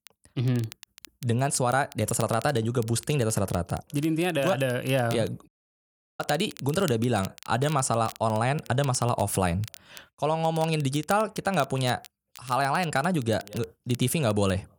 mm-hmm dengan suara data rata-rata dan juga boosting data rata-rata. Jadi intinya ada. Gua, ada yeah. Ya. bahwa tadi Gunter udah bilang ada masalah online, ada masalah offline. Kalau ngomongin digital kita nggak punya hal yang lain karena juga yeah. di TV nggak boleh,